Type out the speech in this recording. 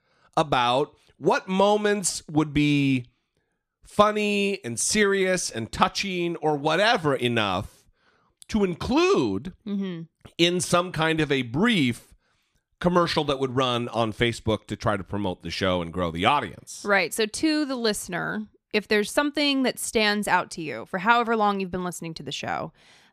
about what moments would be funny and serious and touching or whatever enough to include mm-hmm. in some kind of a brief commercial that would run on Facebook to try to promote the show and grow the audience. Right. So to the listener, if there's something that stands out to you for however long you've been listening to the show